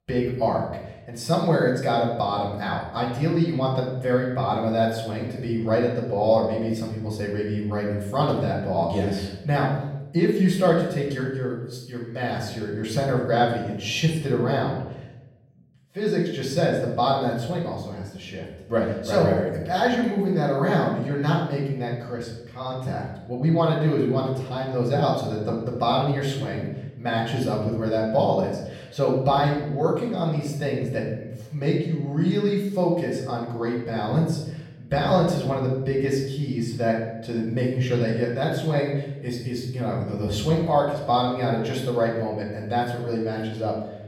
big arc and somewhere it's got a bottom out ideally you want the very bottom of that swing to be right at the ball or maybe some people say maybe right in front of that ball yes now if you start to take your your, your mass your, your center of gravity and shift it around physics just says the bottom of that swing also has to shift right so right, right, right. as you're moving that around you're not making that crisp contact what we want to do is we want to time those out so that the, the bottom of your swing matches up with where that ball is so by working on these things that f- make you really focus on great balance balance is one of the biggest keys to that to the, making sure that you, that swing is, is you know the, the swing arc is bottoming out at just the right moment and that's what really matches up